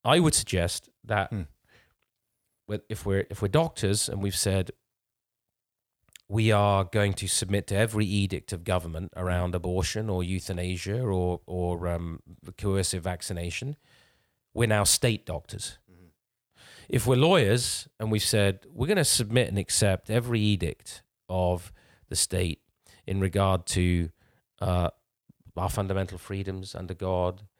I would suggest that mm. if we're if we're doctors and we've said we are going to submit to every edict of government around abortion or euthanasia or or um, the coercive vaccination, we're now state doctors. Mm. If we're lawyers and we've said we're going to submit and accept every edict of the state in regard to. Uh, our fundamental freedoms under God,